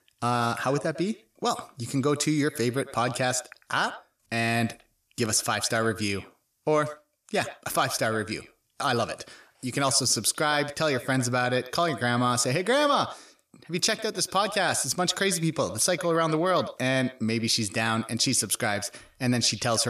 uh how would that be well you can go to your favorite podcast app and give us five star review or yeah a five star review i love it you can also subscribe, tell your friends about it, call your grandma, say, Hey, grandma, have you checked out this podcast? It's a bunch of crazy people that cycle around the world. And maybe she's down and she subscribes. And then she tells